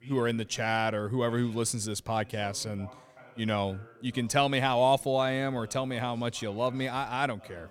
who are in the chat or whoever who listens to this podcast. And you know, you can tell me how awful I am or tell me how much you love me. I, I don't care.